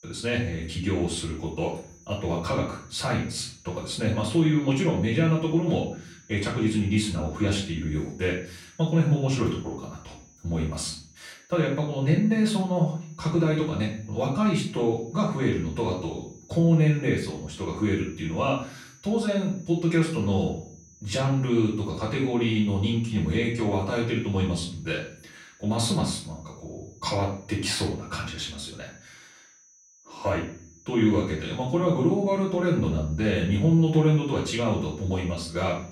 ですね。起業をすること、あとは科学、サイエンスとかですね。まあそういうもちろんメジャーなところも着実にリスナーを増やしているようで、まあこの辺も面白いところかなと思います。ただやっぱこの年齢層の拡大とかね、若い人が増えるのと、あと高年齢層の人が増えるっていうのは、当然、ポッドキャストのジャンルとかカテゴリーの人気にも影響を与えていると思いますんで、ますますなんかこう変わってきそうな感じがしますよね。はい。というわけで、まあこれはグローバルトレンドなんで、日本のトレンドとは違うと思いますが、